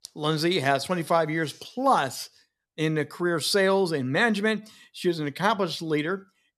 Lindsay has 25 years plus in the career sales and management. She is an accomplished leader,